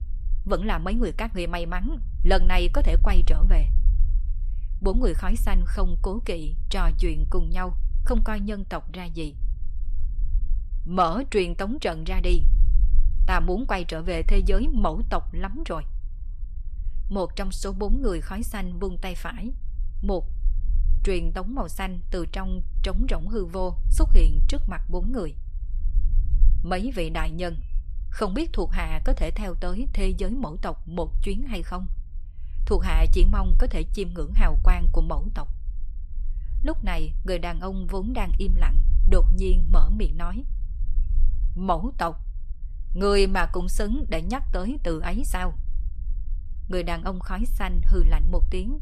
Vẫn là mấy người các người may mắn lần này có thể quay trở về. Bốn người khói xanh không cố kỵ trò chuyện cùng nhau không coi nhân tộc ra gì. Mở truyền tống trận ra đi. Ta muốn quay trở về thế giới mẫu tộc lắm rồi một trong số bốn người khói xanh buông tay phải một truyền tống màu xanh từ trong trống rỗng hư vô xuất hiện trước mặt bốn người mấy vị đại nhân không biết thuộc hạ có thể theo tới thế giới mẫu tộc một chuyến hay không thuộc hạ chỉ mong có thể chiêm ngưỡng hào quang của mẫu tộc lúc này người đàn ông vốn đang im lặng đột nhiên mở miệng nói mẫu tộc người mà cũng xứng để nhắc tới từ ấy sao người đàn ông khói xanh hừ lạnh một tiếng